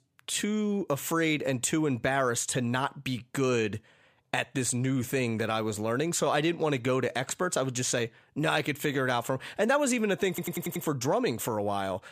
too afraid and too embarrassed to not be good at this new thing that I was learning. So I didn't want to go to experts. I would just say, no, nah, I could figure it out from. And that was even a thing for drumming for a while.